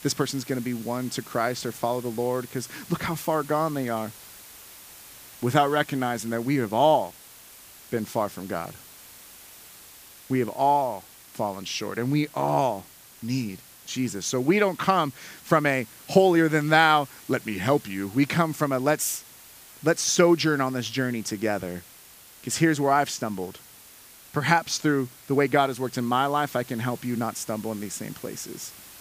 this person's going to be one to christ or follow the lord cuz look how far gone they are without recognizing that we have all been far from god we have all fallen short and we all need jesus so we don't come from a holier than thou let me help you we come from a let's let's sojourn on this journey together cuz here's where i've stumbled Perhaps through the way God has worked in my life, I can help you not stumble in these same places.